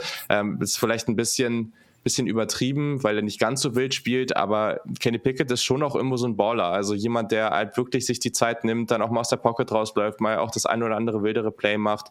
Ähm, ist vielleicht ein bisschen. Bisschen übertrieben, weil er nicht ganz so wild spielt, aber Kenny Pickett ist schon auch immer so ein Baller. Also jemand, der halt wirklich sich die Zeit nimmt, dann auch mal aus der Pocket rausläuft, mal auch das eine oder andere wildere Play macht.